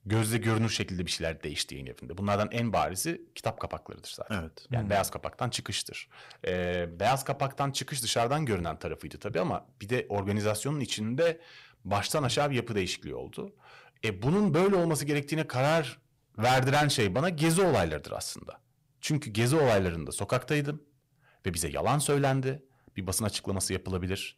Gözle görünür şekilde bir şeyler değişti yayın yapında. Bunlardan en barisi kitap kapaklarıdır zaten. Evet, yani hı. beyaz kapaktan çıkıştır. Ee, beyaz kapaktan çıkış dışarıdan görünen tarafıydı tabii ama... ...bir de organizasyonun içinde baştan aşağı bir yapı değişikliği oldu. E, bunun böyle olması gerektiğine karar verdiren şey bana gezi olaylarıdır aslında. Çünkü gezi olaylarında sokaktaydım ve bize yalan söylendi. Bir basın açıklaması yapılabilir